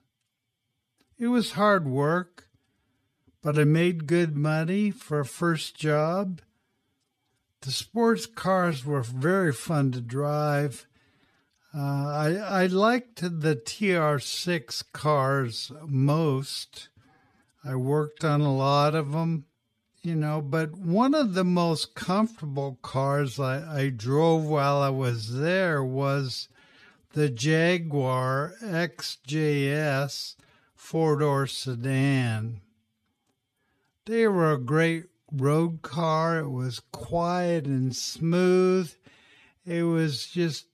It was hard work, but I made good money for a first job. The sports cars were very fun to drive. Uh, I, I liked the TR6 cars most. I worked on a lot of them, you know, but one of the most comfortable cars I, I drove while I was there was the Jaguar XJS four door sedan. They were a great road car. It was quiet and smooth. It was just